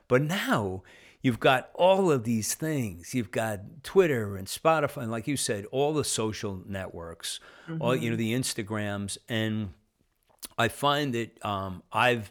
but now you've got all of these things you've got twitter and spotify and like you said all the social networks mm-hmm. all you know the instagrams and i find that um, i've